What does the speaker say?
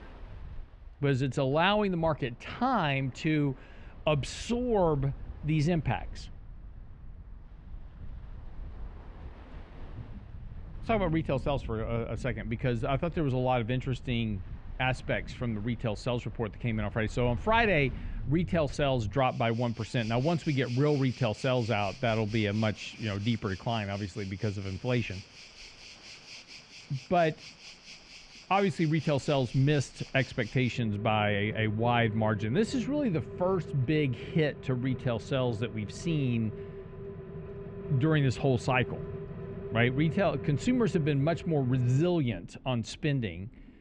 because it's allowing the market time to absorb these impacts. talk about retail sales for a second, because I thought there was a lot of interesting aspects from the retail sales report that came in on Friday. So on Friday, retail sales dropped by 1%. Now, once we get real retail sales out, that'll be a much you know, deeper decline, obviously, because of inflation. But obviously, retail sales missed expectations by a, a wide margin. This is really the first big hit to retail sales that we've seen during this whole cycle. Right. Retail consumers have been much more resilient on spending